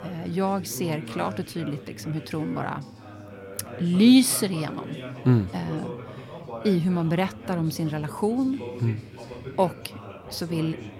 Jag ser klart och tydligt liksom hur tron bara lyser igenom. Mm. I hur man berättar om sin relation. Mm. Och så vill